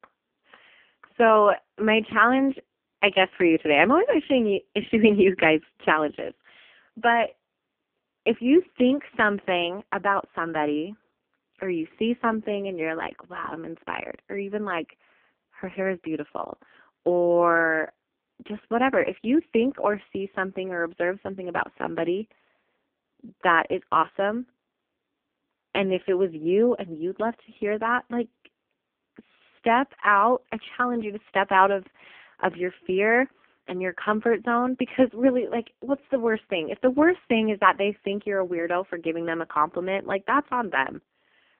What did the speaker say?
So, my challenge, I guess, for you today, I'm always issuing you guys challenges. But if you think something about somebody, or you see something and you're like, wow, I'm inspired, or even like, her hair is beautiful, or just whatever, if you think or see something or observe something about somebody that is awesome and if it was you and you'd love to hear that like step out i challenge you to step out of of your fear and your comfort zone because really like what's the worst thing if the worst thing is that they think you're a weirdo for giving them a compliment like that's on them